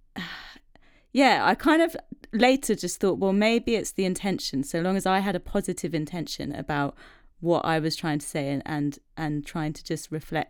yeah, I kind of later just thought, Well, maybe it's the intention, so long as I had a positive intention about what I was trying to say and, and and trying to just